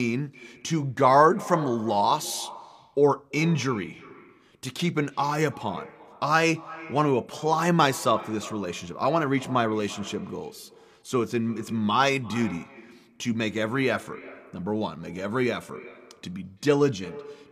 to guard from loss or injury to keep an eye upon i want to apply myself to this relationship i want to reach my relationship goals so it's in it's my duty to make every effort number 1 make every effort to be diligent